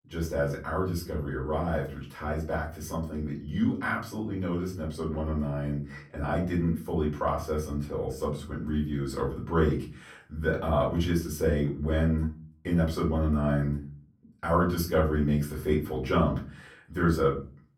just as our discovery arrived, which ties back to something that you absolutely noticed in episode one hundred nine, and I didn't fully process until subsequent reviews over the break. The, uh, which is to say, when in episode one hundred nine. Our discovery makes the fateful jump. There's a